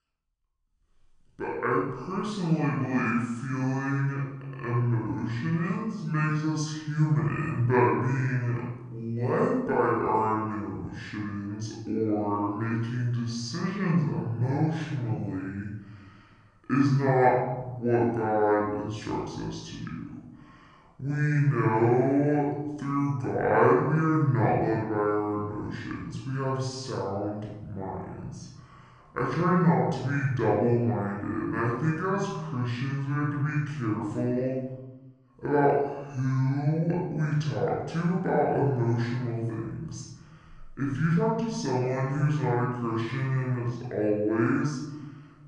But I personally believe feeling emotions makes us human, but being led by our emotions or making decisions emotionally. Is not what God instructs us to do. We know through God we are not led by our emotions. We have sound minds. I try not to be double minded. And I think as Christians, we have to be careful about who we talk to about emotional things. If you talk to someone who's not a Christian and is always